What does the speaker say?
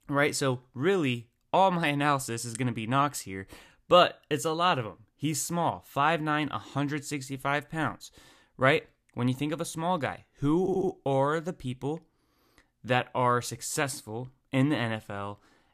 Right, so really, all my analysis is gonna be Knox here, but it's a lot of them. He's small, 5'9, 165 pounds. Right, when you think of a small guy, who are the people that are successful in the NFL